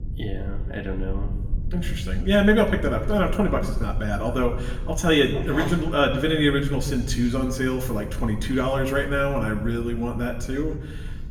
Yeah, I don't know. Interesting. Yeah, maybe I'll pick that up. I don't know. Twenty bucks is not bad. Although I'll tell you, original uh, Divinity original Sin 2 is on sale for like twenty two dollars right now, and I really want that too.